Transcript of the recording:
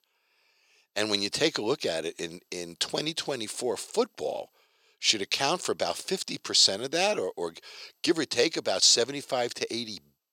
And when you take a look at it in, in 2024, football should account for about 50% of that, or, or give or take about 75 to 80